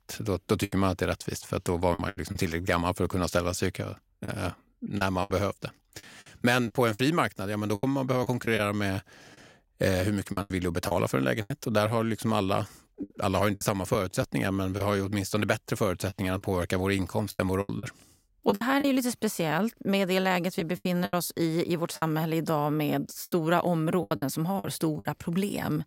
Då, då tycker man att det är rättvist för att då var man ju liksom tillräckligt gammal för att kunna ställa sig eh, när man behövde. Men på en fri marknad, ja, men då kommer man behöva konkurrera med eh, hur mycket man är villig att betala för en lägenhet. Och där har liksom alla, alla har inte samma förutsättningar men vi har ju åtminstone bättre förutsättningar att påverka vår inkomst än vår ålder. Och Det här är ju lite speciellt med det läget vi befinner oss i i vårt samhälle idag med stora områden som har stora problem